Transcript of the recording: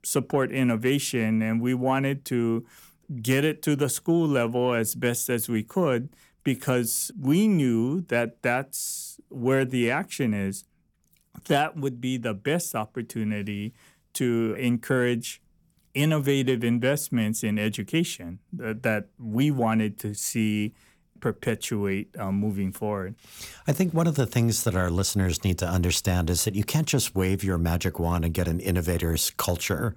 support innovation and we wanted to get it to the school level as best as we could because we knew that that's where the action is. That would be the best opportunity to encourage innovative investments in education that, that we wanted to see. Perpetuate um, moving forward. I think one of the things that our listeners need to understand is that you can't just wave your magic wand and get an innovators culture